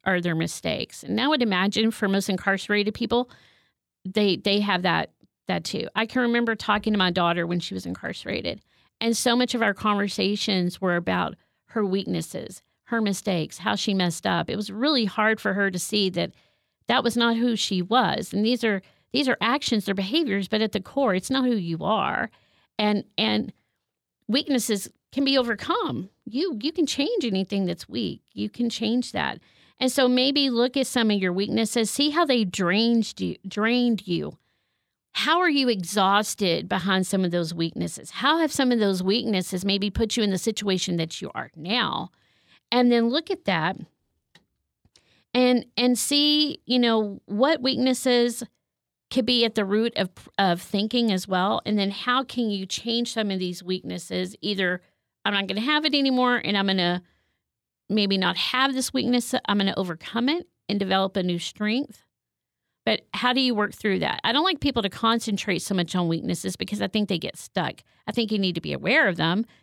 or their mistakes. And I would imagine for most incarcerated people, they they have that that too. I can remember talking to my daughter when she was incarcerated, and so much of our conversations were about her weaknesses, her mistakes, how she messed up. It was really hard for her to see that that was not who she was. And these are these are actions, their behaviors, but at the core, it's not who you are, and and weaknesses can be overcome. You you can change anything that's weak. You can change that. And so maybe look at some of your weaknesses. See how they drained you drained you. How are you exhausted behind some of those weaknesses? How have some of those weaknesses maybe put you in the situation that you are now? And then look at that and and see, you know, what weaknesses could be at the root of of thinking as well, and then how can you change some of these weaknesses? Either I'm not going to have it anymore, and I'm going to maybe not have this weakness. I'm going to overcome it and develop a new strength. But how do you work through that? I don't like people to concentrate so much on weaknesses because I think they get stuck. I think you need to be aware of them.